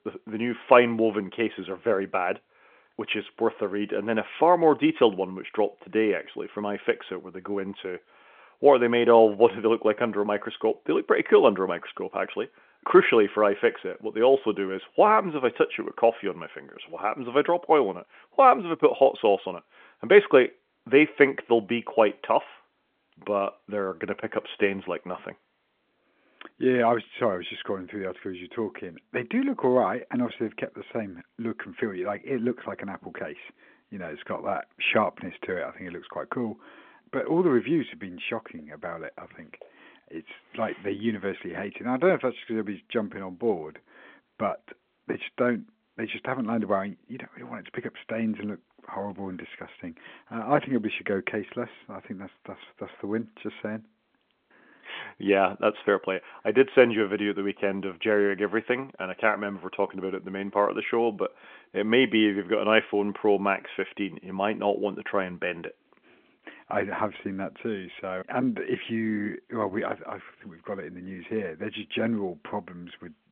the the new fine woven cases are very bad, which is worth a read. And then a far more detailed one which dropped today actually from iFixit, where they go into what are they made of, what do they look like under a microscope. They look pretty cool under a microscope actually crucially for i fix it what they also do is what happens if i touch it with coffee on my fingers what happens if i drop oil on it what happens if i put hot sauce on it and basically they think they'll be quite tough but they're going to pick up stains like nothing yeah i was sorry i was just scrolling through the articles you're talking they do look alright and obviously they've kept the same look and feel like it looks like an apple case you know it's got that sharpness to it i think it looks quite cool but all the reviews have been shocking about it i think it's like they universally hate it. Now, I don't know if that's just because everybody's jumping on board, but they just don't, they just haven't learned about it. You don't really want it to pick up stains and look horrible and disgusting. Uh, I think everybody should go caseless. I think that's that's that's the win, just saying. Yeah, that's fair play. I did send you a video at the weekend of Jerry Everything, and I can't remember if we're talking about it in the main part of the show, but it may be if you've got an iPhone Pro Max 15, you might not want to try and bend it i have seen that too so and if you well we I, I think we've got it in the news here they're just general problems with